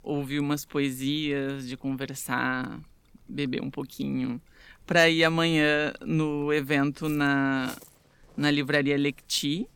ouvir umas poesias, de conversar, beber um pouquinho, para ir amanhã no evento na, na livraria Lecti,